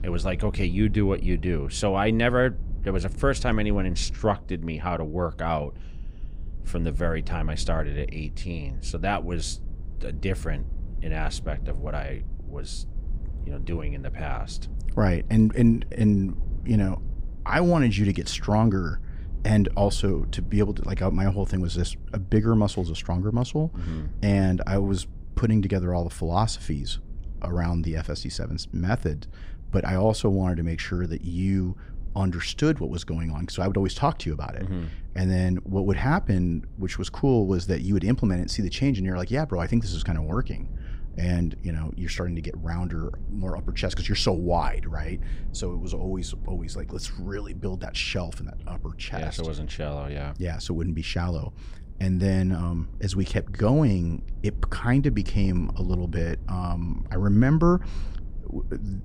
it was like okay you do what you do so i never there was a the first time anyone instructed me how to work out from the very time i started at 18 so that was a different an aspect of what i was you know doing in the past right And, and and you know I wanted you to get stronger, and also to be able to like uh, my whole thing was this: a bigger muscle is a stronger muscle, mm-hmm. and I was putting together all the philosophies around the FSC Seven method. But I also wanted to make sure that you understood what was going on, so I would always talk to you about it. Mm-hmm. And then what would happen, which was cool, was that you would implement it, see the change, and you're like, "Yeah, bro, I think this is kind of working." and you know you're starting to get rounder more upper chest because you're so wide right so it was always always like let's really build that shelf in that upper chest so yes, it wasn't shallow yeah yeah so it wouldn't be shallow and then um, as we kept going it kind of became a little bit um i remember